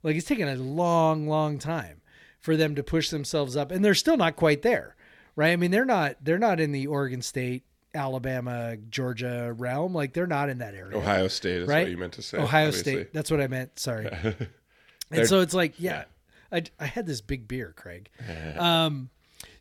Like it's taken a long, long time for them to push themselves up and they're still not quite there. Right. I mean, they're not, they're not in the Oregon state, Alabama, Georgia realm. Like they're not in that area. Ohio state. Is right. What you meant to say Ohio obviously. state. That's what I meant. Sorry. and they're, so it's like, yeah, yeah. I, I had this big beer, Craig. um,